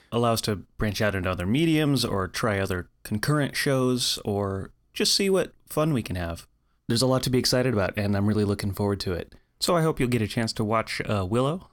allow us to branch out into other mediums or try other concurrent shows or just see what fun we can have. There's a lot to be excited about, and I'm really looking forward to it. So, I hope you'll get a chance to watch uh, Willow